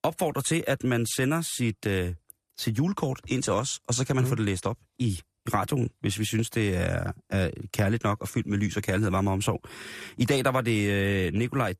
opfordre til, at man sender sit, uh, sit julekort ind til os, og så kan man mm. få det læst op i... Radio, hvis vi synes, det er, er kærligt nok, og fyldt med lys og kærlighed, varme og omsorg. I dag, der var det øh, Nikolaj